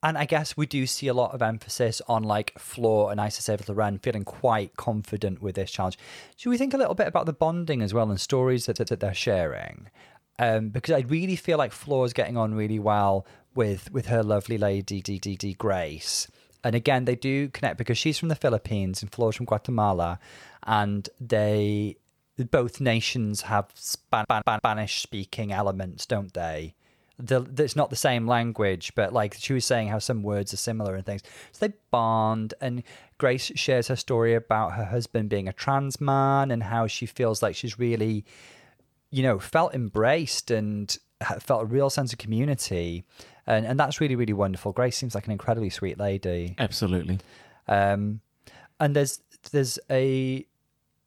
and I guess we do see a lot of emphasis on like Floor and Isabelle Loren feeling quite confident with this challenge. Should we think a little bit about the bonding as well and stories that they're sharing? Um, because I really feel like Floor is getting on really well with with her lovely lady Grace, and again they do connect because she's from the Philippines and Floor's from Guatemala, and they both nations have Spanish speaking elements, don't they? The, it's not the same language but like she was saying how some words are similar and things so they bond and grace shares her story about her husband being a trans man and how she feels like she's really you know felt embraced and felt a real sense of community and and that's really really wonderful grace seems like an incredibly sweet lady absolutely um and there's there's a